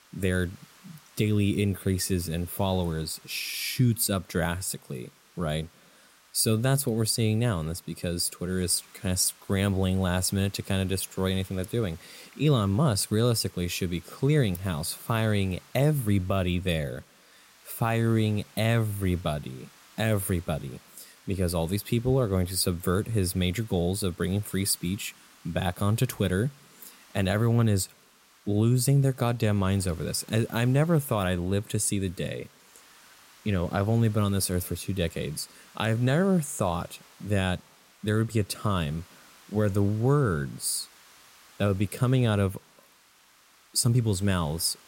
their daily increases in followers shoots up drastically right so that's what we're seeing now and that's because twitter is kind of scrambling last minute to kind of destroy anything that's doing elon musk realistically should be clearing house firing everybody there Firing everybody, everybody, because all these people are going to subvert his major goals of bringing free speech back onto Twitter, and everyone is losing their goddamn minds over this. I've never thought I'd live to see the day, you know, I've only been on this earth for two decades. I've never thought that there would be a time where the words that would be coming out of some people's mouths